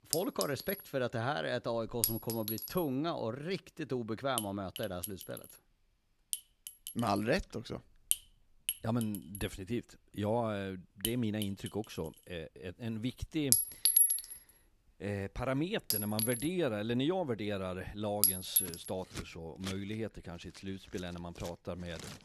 folk har respekt för att det här är ett AIK som kommer att bli tunga och riktigt obekväma att möta i det här slutspelet. Med all rätt också. Ja men definitivt. Ja, det är mina intryck också. En viktig parameter när man värderar, eller när jag värderar lagens status och möjligheter kanske i ett slutspel, är när man pratar med